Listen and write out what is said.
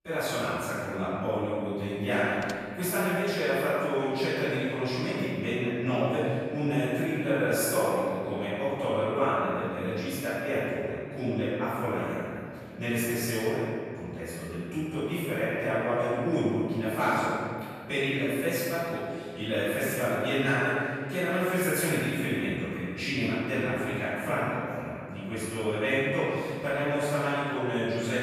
per assonanza con la Bollywood indiana. Quest'anno invece ha fatto in di riconoscimenti ben nove un thriller storico come October One del regista e attore Kunle Afolayan. Nelle stesse ore, contesto del tutto differente a Ouagadougou in Burkina Faso per il FESPACO, il Festival Biennale, che è la manifestazione di riferimento per il cinema dell'Africa francofona. Di questo evento parliamo stamani con